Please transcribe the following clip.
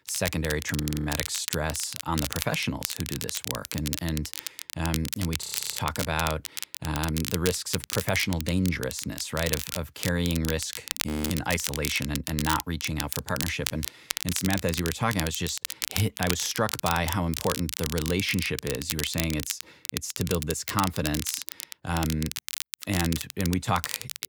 Secondary traumatic stress on the professionals who do this work, and and um, and we talk about um, the risks of professional dangerousness, right? Of of carrying risk in isolation and, and not reaching out for partnership. And and Samantha, as you were talking, I was just hit, I was struck by how important the relationship is. You were saying it's it's to build this confidence. Um, and and we talk